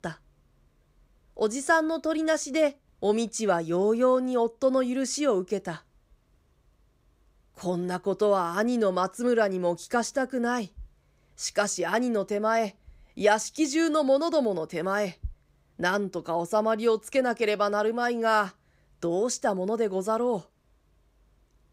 た。おじさんの取りなしで、おみちはよう,ように夫の許しを受けた。こんなことは兄の松村にも聞かしたくない。しかし兄の手前、屋敷中の者どもの手前、何とか収まりをつけなければなるまいが、どうしたものでござろう